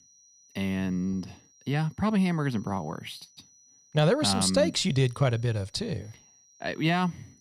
And yeah, probably hamburgers and bratwurst. Now, there were some um, steaks you did quite a bit of too. Uh, yeah.